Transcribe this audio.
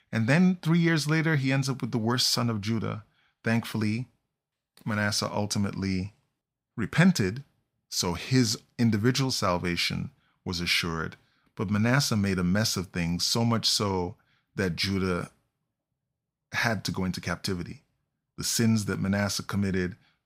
And then three years later, he ends up with the worst son of Judah. Thankfully, Manasseh ultimately repented. So his individual salvation was assured. But Manasseh made a mess of things, so much so that Judah had to go into captivity. The sins that Manasseh committed,